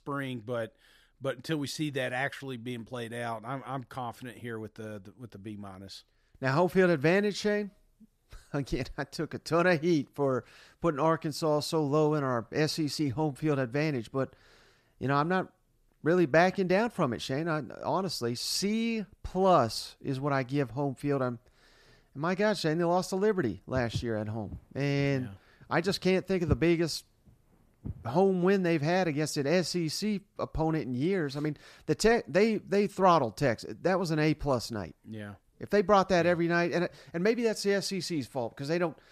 but but until we see that actually being played out, I'm I'm confident here with the, the with the B minus. Now home field advantage, Shane. Again, I took a ton of heat for putting Arkansas so low in our SEC home field advantage, but you know I'm not really backing down from it, Shane. I, honestly, C plus is what I give home field. i my gosh, Shane, they lost the Liberty last year at home and. Yeah. I just can't think of the biggest home win they've had against an SEC opponent in years. I mean, the tech, they they throttled Texas. That was an A plus night. Yeah. If they brought that yeah. every night, and and maybe that's the SEC's fault because they don't